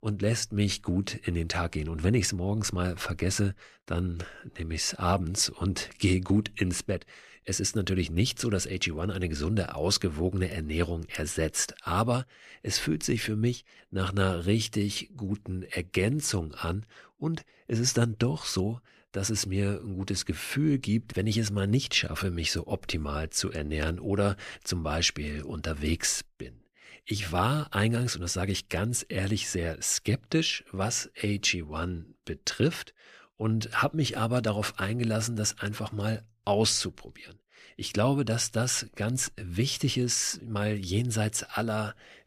und lässt mich gut in den Tag gehen. Und wenn ich es morgens mal vergesse, dann nehme ich es abends und gehe gut ins Bett. Es ist natürlich nicht so, dass AG1 eine gesunde, ausgewogene Ernährung ersetzt, aber es fühlt sich für mich nach einer richtig guten Ergänzung an und es ist dann doch so, dass es mir ein gutes Gefühl gibt, wenn ich es mal nicht schaffe, mich so optimal zu ernähren oder zum Beispiel unterwegs bin. Ich war eingangs, und das sage ich ganz ehrlich, sehr skeptisch, was AG1 betrifft, und habe mich aber darauf eingelassen, dass einfach mal auszuprobieren. Ich glaube, dass das ganz wichtig ist, mal jenseits aller